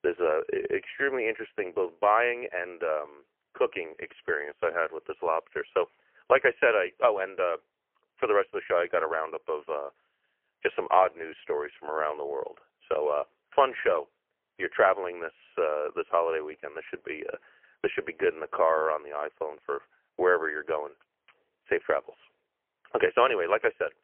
There's a extremely interesting both buying and um cooking experience I had with this lobster. So, like I said, I Oh, and uh for the rest of the show, I got a roundup of uh just some odd news stories from around the world. So uh fun show if you're traveling this uh this holiday weekend this should be uh this should be good in the car or on the iPhone for wherever you're going. Safe travels. Okay, so anyway, like I said,